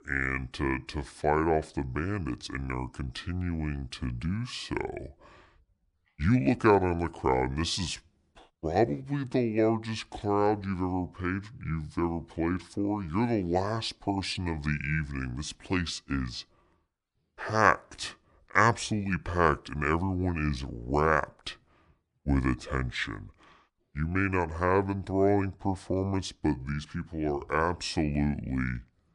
and to to fight off the bandits and they're continuing to do so. You look out on the crowd and this is probably the largest crowd you've ever paid you've ever played for. You're the last person of the evening. This place is packed, absolutely packed, and everyone is wrapped with attention. You may not have enthralling performance, but these people are absolutely